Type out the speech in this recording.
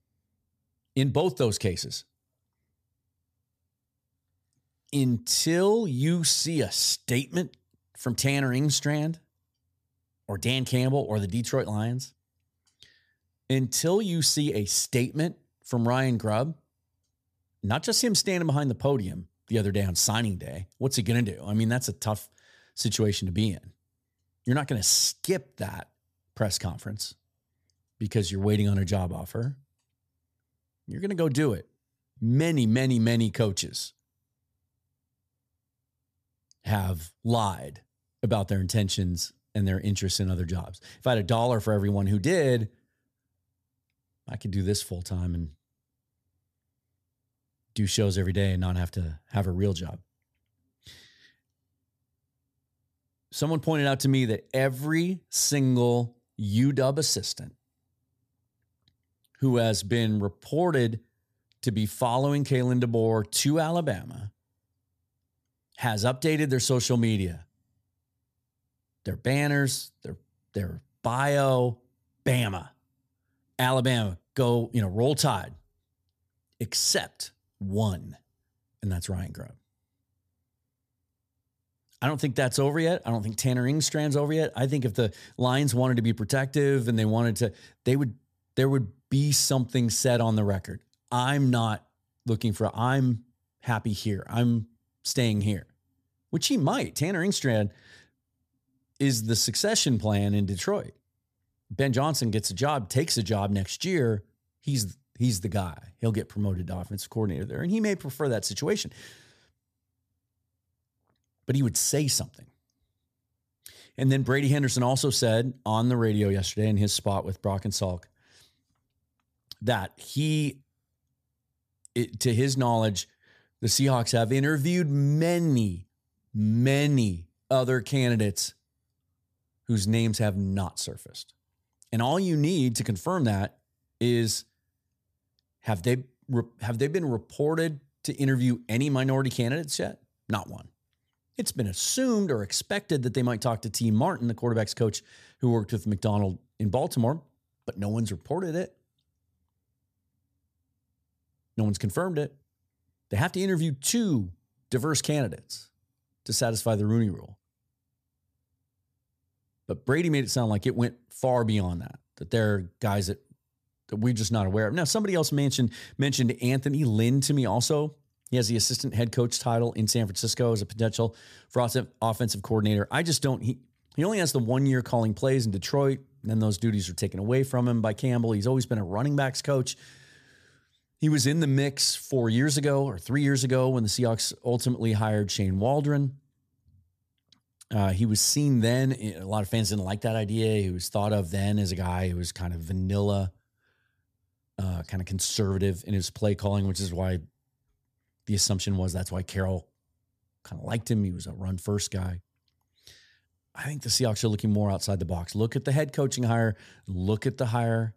in both those cases until you see a statement from Tanner Ingstrand or Dan Campbell or the Detroit Lions, until you see a statement from Ryan Grubb, not just him standing behind the podium the other day on signing day, what's he gonna do? I mean, that's a tough situation to be in. You're not gonna skip that press conference because you're waiting on a job offer, you're gonna go do it. Many, many, many coaches have lied. About their intentions and their interests in other jobs. If I had a dollar for everyone who did, I could do this full time and do shows every day and not have to have a real job. Someone pointed out to me that every single UW assistant who has been reported to be following Kaylin DeBoer to Alabama has updated their social media. Their banners, their their bio, Bama, Alabama, go you know, Roll Tide. Except one, and that's Ryan Grubb. I don't think that's over yet. I don't think Tanner Ingstrand's over yet. I think if the Lions wanted to be protective and they wanted to, they would. There would be something said on the record. I'm not looking for. I'm happy here. I'm staying here, which he might. Tanner Ingstrand is the succession plan in Detroit. Ben Johnson gets a job, takes a job next year, he's he's the guy. He'll get promoted to offensive coordinator there and he may prefer that situation. But he would say something. And then Brady Henderson also said on the radio yesterday in his spot with Brock and Salk that he it, to his knowledge the Seahawks have interviewed many many other candidates whose names have not surfaced. And all you need to confirm that is have they have they been reported to interview any minority candidates yet? Not one. It's been assumed or expected that they might talk to Team Martin, the quarterback's coach who worked with McDonald in Baltimore, but no one's reported it. No one's confirmed it. They have to interview two diverse candidates to satisfy the Rooney rule. But Brady made it sound like it went far beyond that, that there are guys that, that we're just not aware of. Now, somebody else mentioned mentioned Anthony Lynn to me also. He has the assistant head coach title in San Francisco as a potential offensive coordinator. I just don't. He, he only has the one year calling plays in Detroit, and then those duties are taken away from him by Campbell. He's always been a running backs coach. He was in the mix four years ago or three years ago when the Seahawks ultimately hired Shane Waldron. Uh, he was seen then. A lot of fans didn't like that idea. He was thought of then as a guy who was kind of vanilla, uh, kind of conservative in his play calling, which is why the assumption was that's why Carroll kind of liked him. He was a run first guy. I think the Seahawks are looking more outside the box. Look at the head coaching hire. Look at the hire